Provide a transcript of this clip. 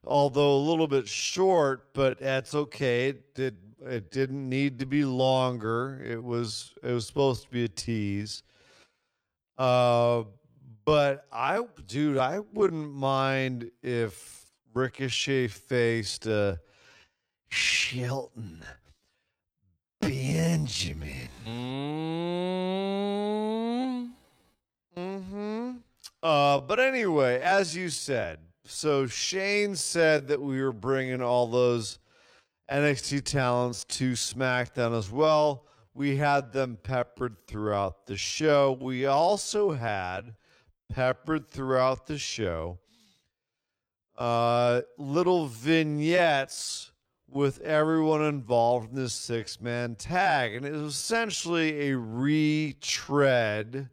although a little bit short. But that's okay; it it didn't need to be longer. It was it was supposed to be a tease. Uh, But I, dude, I wouldn't mind if Ricochet faced a Shelton Benjamin. Hmm. Uh, but anyway, as you said, so Shane said that we were bringing all those NXT talents to SmackDown as well. We had them peppered throughout the show. We also had peppered throughout the show, uh, little vignettes with everyone involved in the six man tag, and it was essentially a retread